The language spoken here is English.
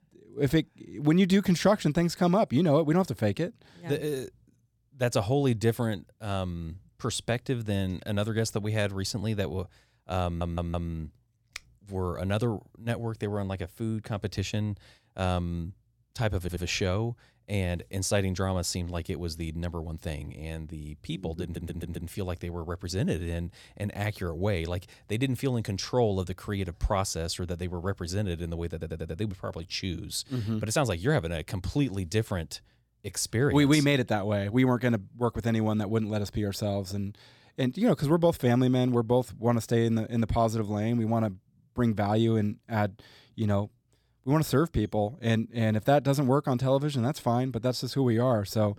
if it when you do construction things come up you know what we don't have to fake it yeah. the, uh, that's a wholly different um perspective than another guest that we had recently that will um were another network they were on like a food competition um type of a show and inciting drama seemed like it was the number one thing and the people didn't feel like they were represented in an accurate way like they didn't feel in control of the creative process or that they were represented in the way that they would probably choose mm-hmm. but it sounds like you're having a completely different experience we, we made it that way we weren't going to work with anyone that wouldn't let us be ourselves and and you know because we're both family men we're both want to stay in the in the positive lane we want to bring value and add you know we want to serve people. And, and if that doesn't work on television, that's fine. But that's just who we are. So